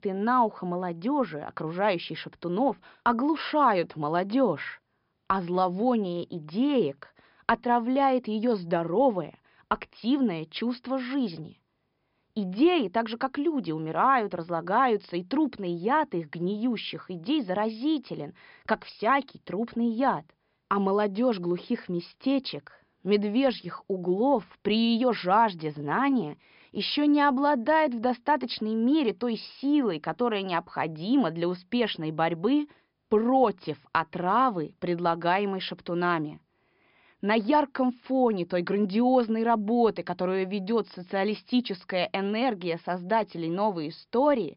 на ухо молодежи, окружающей шептунов, оглушают молодежь а зловоние идеек отравляет ее здоровое, активное чувство жизни. Идеи, так же как люди, умирают, разлагаются, и трупный яд их гниющих идей заразителен, как всякий трупный яд. А молодежь глухих местечек, медвежьих углов, при ее жажде знания, еще не обладает в достаточной мере той силой, которая необходима для успешной борьбы против отравы, предлагаемой шептунами. На ярком фоне той грандиозной работы, которую ведет социалистическая энергия создателей новой истории,